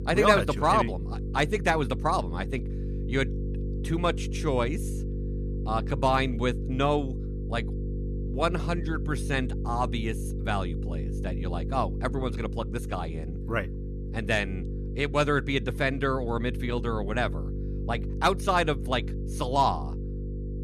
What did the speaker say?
i we think that was choice. the problem I, I think that was the problem i think you had too much choice uh combined with no like 100% obvious value plays that you're like oh everyone's gonna plug this guy in right and then it whether it be a defender or a midfielder or whatever like outside of like Salah,